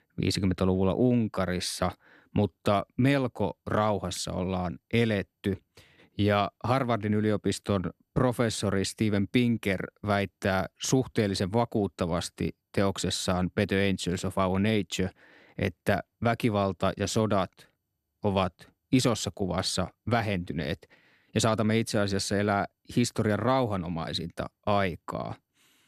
50-luvulla Unkarissa, mutta melko rauhassa ollaan eletty. Ja Harvardin yliopiston professori Steven Pinker väittää suhteellisen vakuuttavasti teoksessaan Better Angels of Our Nature, että väkivalta ja sodat ovat isossa kuvassa vähentyneet. Ja saatamme itse asiassa elää historian rauhanomaisinta aikaa.